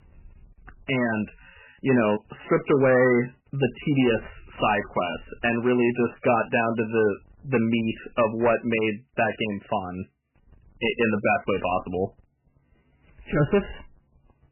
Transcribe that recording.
and you know, stripped away. The tedious side quests and really just got down to the the meat of what made that game fun, in, in the best way possible. Joseph,